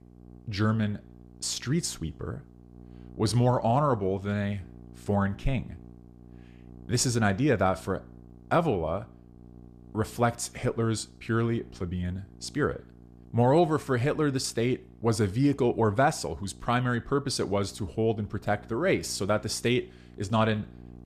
German street sweeper was more honorable than a foreign king. This is an idea that for Evola, Reflects Hitler's purely plebeian spirit. Moreover, for Hitler, the state was a vehicle or vessel whose primary purpose it was to hold and protect the race, so that the state is not an